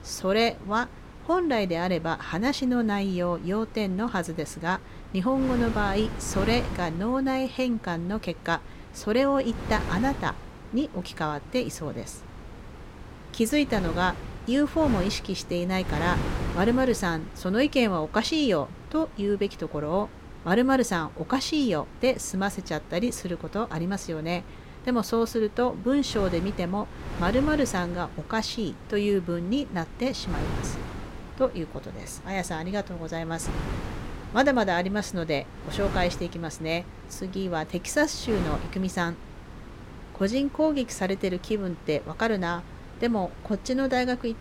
それは本来であれば話の内容要点のはずですが、日本語の場合、それが脳内変換の結果、それを言ったあなたに置き換わっていそうです。気づいたのが U4 も意識していないから、〇〇さんその意見はおかしいよと言うべきところを〇〇さんおかしいよで済ませちゃったりすることありますよね。でもそうすると文章で見ても〇〇さんがおかしいという文になってしまいます。ということです。あやさんありがとうございます。まだまだありますのでご紹介していきますね。次はテキサス州のイクミさん。個人攻撃されてる気分ってわかるなでもこっちの大学行